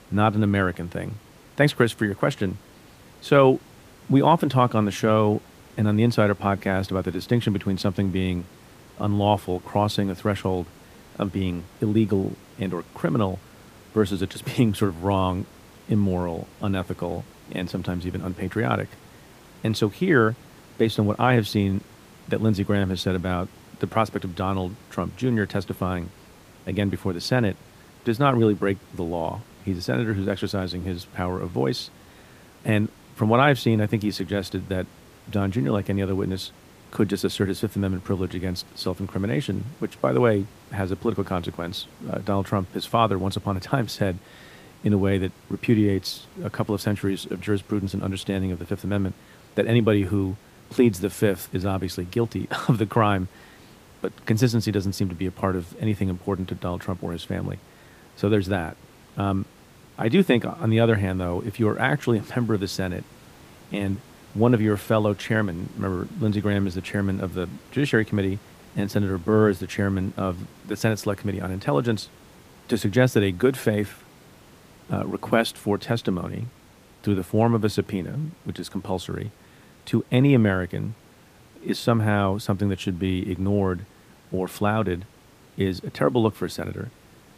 not an American thing. Thanks, Chris, for your question. So we often talk on the show and on the insider podcast about the distinction between something being unlawful crossing a threshold of being illegal and or criminal versus it just being sort of wrong immoral unethical and sometimes even unpatriotic and so here based on what i have seen that lindsey graham has said about the prospect of donald trump jr testifying again before the senate does not really break the law he's a senator who's exercising his power of voice and from what i've seen i think he suggested that Don Jr., like any other witness, could just assert his Fifth Amendment privilege against self incrimination, which, by the way, has a political consequence. Uh, Donald Trump, his father, once upon a time said in a way that repudiates a couple of centuries of jurisprudence and understanding of the Fifth Amendment that anybody who pleads the Fifth is obviously guilty of the crime, but consistency doesn't seem to be a part of anything important to Donald Trump or his family. So there's that. Um, I do think, on the other hand, though, if you're actually a member of the Senate and one of your fellow chairmen, remember Lindsey Graham is the chairman of the Judiciary Committee and Senator Burr is the chairman of the Senate Select Committee on Intelligence, to suggest that a good faith uh, request for testimony through the form of a subpoena, which is compulsory, to any American is somehow something that should be ignored or flouted is a terrible look for a senator.